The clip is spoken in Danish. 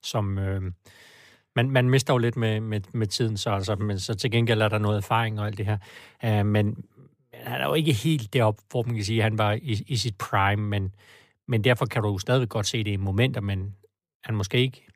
som. Øh, man, man mister jo lidt med, med, med tiden, så, altså, men, så til gengæld er der noget erfaring og alt det her. Uh, men han er jo ikke helt deroppe, hvor man kan sige, at han var i, i sit prime, men, men derfor kan du stadig godt se det i momenter, men han er måske ikke